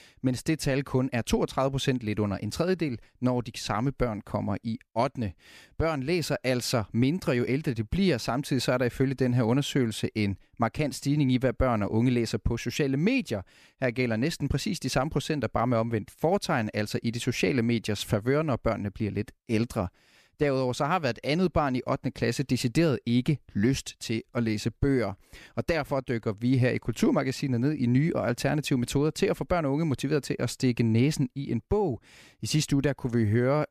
mens det tal kun er 32 procent, lidt under en tredjedel, når de samme børn kommer i 8. Børn læser altså mindre, jo ældre de bliver. Samtidig så er der ifølge den her undersøgelse en markant stigning i, hvad børn og unge læser på sociale medier. Her gælder næsten præcis de samme procenter, bare med omvendt foretegn, altså i de sociale mediers favør, når børnene bliver lidt ældre. Derudover så har været et andet barn i 8. klasse decideret ikke lyst til at læse bøger. Og derfor dykker vi her i Kulturmagasinet ned i nye og alternative metoder til at få børn og unge motiveret til at stikke næsen i en bog. I sidste uge der kunne vi høre